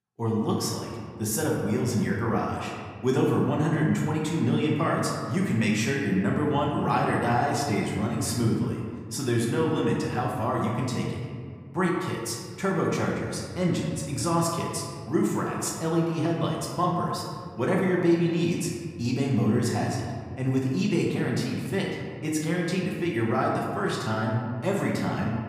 or looks like the set of wheels in your garage. With over 122 million parts, you can make sure your number one ride or die stays running smoothly. So there's no limit to how far you can take it. Brake kits, turbochargers, engines, exhaust kits, roof racks, LED headlights, bumpers, whatever your baby needs, eBay Motors has it. And with eBay Guaranteed Fit, it's guaranteed to fit your ride the first time, every time,